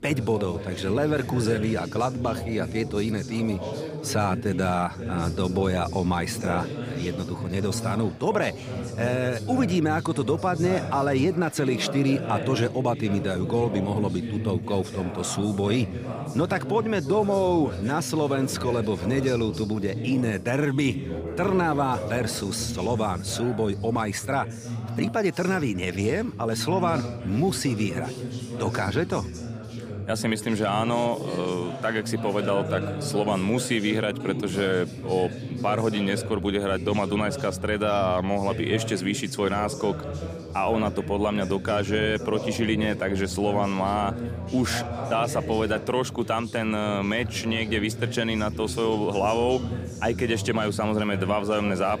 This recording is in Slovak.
bodov. Takže Leverkusen a Gladbachy a tieto iné týmy sa teda do boja o majstra jednoducho nedostanú. Dobre, e, uvidíme, ako to dopadne, ale 1,4 a to, že oba tými dajú gol, by mohlo byť tutovkou v tomto súboji. No tak poďme domov na Slovensko, lebo v nedelu tu bude iné derby. Trnava versus Slován, súboj o majstra. V prípade Trnavy neviem, ale Slován musí vyhrať. Dokáže to? Ja si myslím, že áno. Tak, ak si povedal, tak Slovan musí vyhrať, pretože o pár hodín neskôr bude hrať doma Dunajská streda a mohla by ešte zvýšiť svoj náskok a ona to podľa mňa dokáže proti Žiline, takže Slovan má už, dá sa povedať, trošku tamten meč niekde vystrčený nad tou svojou hlavou. Aj keď ešte majú samozrejme dva vzájomné